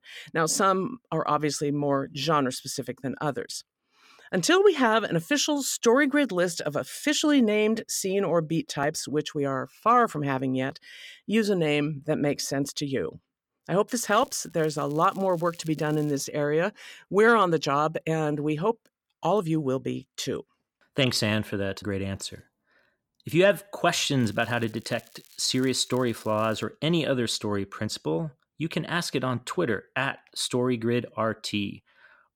Now, some are obviously more genre specific than others until we have an official story grid list of officially named scene or beat types which we are far from having yet use a name that makes sense to you i hope this helps there's a lot more work to be done in this area we're on the job and we hope all of you will be too thanks anne for that great answer if you have questions about how to detect serious story flaws or any other story principle you can ask it on twitter at storygridrt